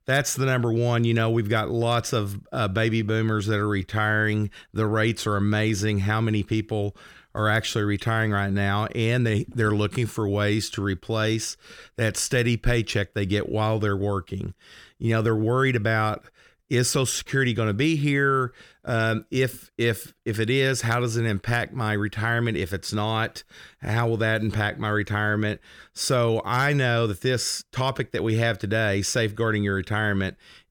that's the number one you know we've got lots of uh, baby boomers that are retiring the rates are amazing how many people are actually retiring right now and they they're looking for ways to replace that steady paycheck they get while they're working. you know they're worried about, is Social Security going to be here? Um, if if if it is, how does it impact my retirement? If it's not, how will that impact my retirement? So I know that this topic that we have today, safeguarding your retirement,